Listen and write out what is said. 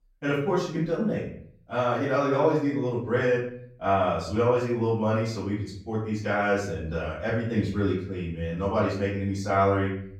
and of course you can donate uh you know we always need a little bread uh so we always need a little money so we can support these guys and uh, everything's really clean man nobody's making any salary